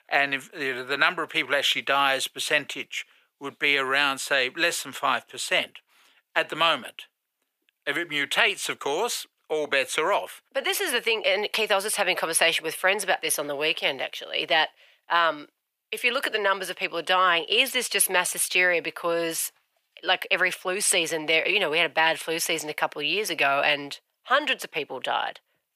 And if the number of people actually die as percentage would be around, say, less than 5% at the moment. If it mutates, of course, all bets are off. But this is the thing, and Keith, I was just having a conversation with friends about this on the weekend, actually, that. Um if you look at the numbers of people are dying, is this just mass hysteria? Because, like every flu season, there, you know, we had a bad flu season a couple of years ago and hundreds of people died,